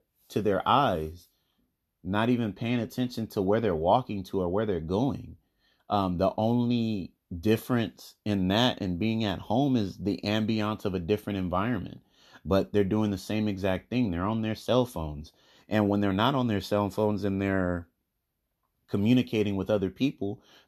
to their eyes not even paying attention to where they're walking to or where they're going um, the only difference in that and being at home is the ambience of a different environment but they're doing the same exact thing they're on their cell phones and when they're not on their cell phones and they're communicating with other people